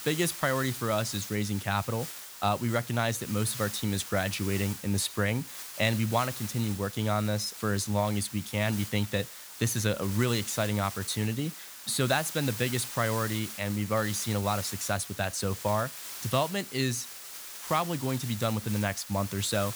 biggest priority for us is raising capital. Uh, we recognize that most of our team is graduating in the spring, and we want to continue working on this for as long as we can. We think that this is a really exciting opportunity. So that's been the biggest priority, and we've already seen a lot of success with that so far. Development is probably going to be done within the next month or so.